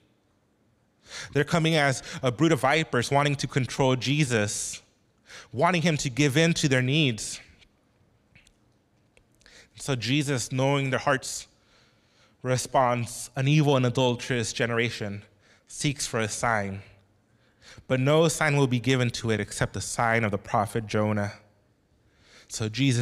They're coming as a brood of vipers, wanting to control Jesus, wanting him to give in to their needs. So, Jesus, knowing their hearts, responds an evil and adulterous generation seeks for a sign. But no sign will be given to it except the sign of the prophet Jonah. So,